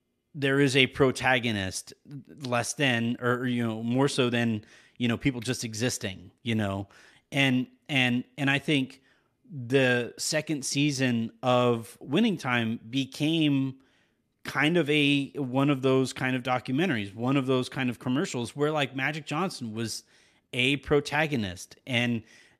there is a protagonist less than or you know more so than you know people just existing you know and and and i think the second season of winning time became kind of a one of those kind of documentaries one of those kind of commercials where like magic johnson was a protagonist and